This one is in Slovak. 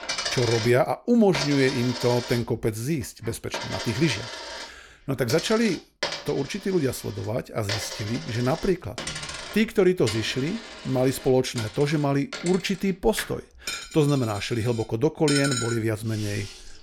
čo robia a umožňuje im to ten kopec zísť bezpečne na tých lyžiach. No tak začali to určití ľudia sledovať a zistili, že napríklad tí, ktorí to zišli, mali spoločné to, že mali určitý postoj. To znamená, šli hlboko do kolien, boli viac menej